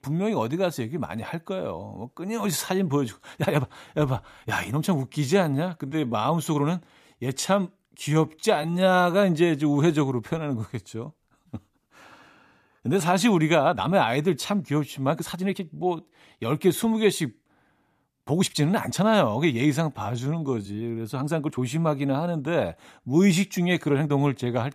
분명히 어디 가서 얘기 많이 할 거예요. 뭐 끊임없이 사진 보여주고. 야, 야, 봐, 야, 봐. 야, 이놈 참 웃기지 않냐? 근데 마음속으로는 얘참 귀엽지 않냐?가 이제 우회적으로 표현하는 거겠죠. 근데 사실 우리가 남의 아이들 참 귀엽지만 그 사진을 이렇게 뭐0 개, 2 0 개씩 보고 싶지는 않잖아요. 그게 예의상 봐주는 거지. 그래서 항상 그걸 조심하기는 하는데 무의식 중에 그런 행동을 제가 할